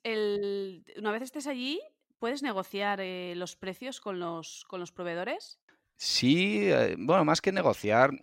el, una vez estés allí puedes negociar eh, los precios con los con los proveedores Sí, bueno, más que negociar,